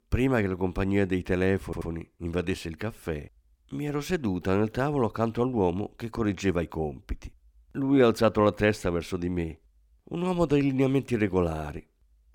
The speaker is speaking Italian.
prima che la compagnia dei telefoni invadesse il caffè, mi ero seduta nel tavolo accanto all'uomo che correggeva i compiti. Lui ha alzato la testa verso di me. Un uomo dai lineamenti regolari,